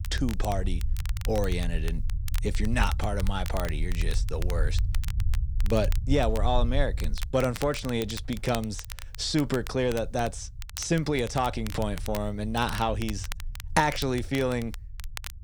two party oriented. And if you're not part of my party, you're just the worst. But yeah, we're all Americans. But unfortunately, it just becomes super clear that that's simply a talking point for him and not how he's actually feeling